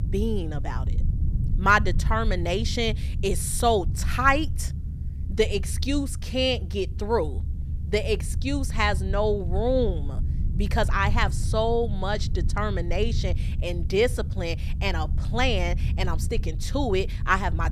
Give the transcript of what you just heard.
being about it. My determination is so tight. The excuse can't get through. The excuse has no room. Because I have so much determination and discipline and a plan, and I'm sticking to it. I have my